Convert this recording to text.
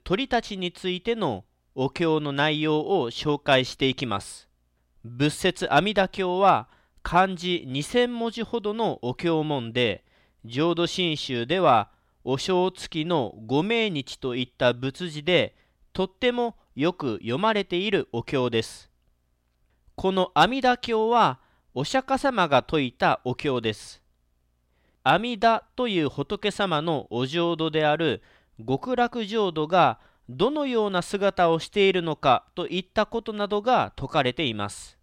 鳥たちについてのお経の内容を紹介していきます仏説阿弥陀経は漢字2,000文字ほどのお経文で浄土真宗では「お正月の御命日といった仏事でとってもよく読まれているお経ですこの阿弥陀経はお釈迦様が説いたお経です阿弥陀という仏様のお浄土である極楽浄土がどのような姿をしているのかといったことなどが説かれています